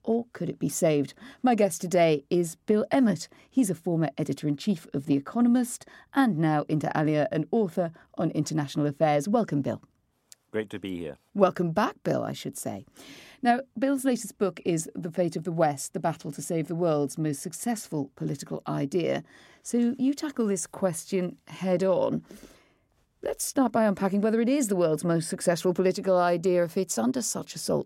or could it be saved my guest today is bill emmett he's a former editor in chief of the economist and now inter alia an author on international affairs welcome bill great to be here welcome back bill i should say now bill's latest book is the fate of the west the battle to save the world's most successful political idea so you tackle this question head on Let's start by unpacking whether it is the world's most successful political idea if it's under such